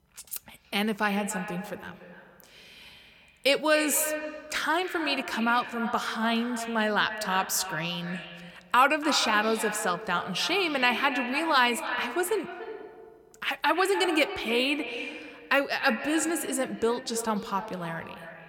and if I had something for them. It was time for me to come out from behind my laptop screen out of the shadows of self-doubt and shame and I had to realize I wasn't I, I wasn't gonna get paid. I, a business isn't built just on popularity.